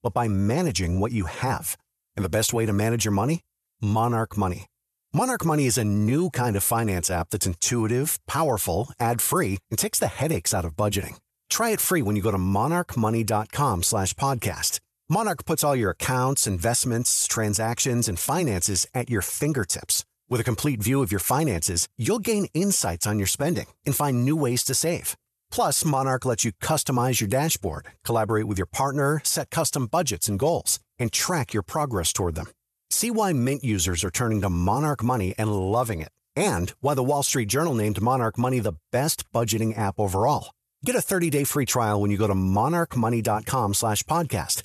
but by managing what you have. And the best way to manage your money? Monarch Money. Monarch Money is a new kind of finance app that's intuitive, powerful, ad-free, and takes the headaches out of budgeting. Try it free when you go to monarchmoney.com/podcast. Monarch puts all your accounts, investments, transactions, and finances at your fingertips with a complete view of your finances you'll gain insights on your spending and find new ways to save plus monarch lets you customize your dashboard collaborate with your partner set custom budgets and goals and track your progress toward them see why mint users are turning to monarch money and loving it and why the wall street journal named monarch money the best budgeting app overall get a 30-day free trial when you go to monarchmoney.com slash podcast